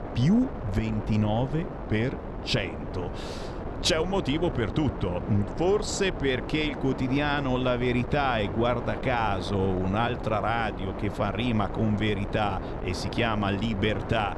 più 29%. C'è un motivo per tutto. Forse perché il quotidiano La Verità e, guarda caso, un'altra radio che fa rima con verità e si chiama Libertà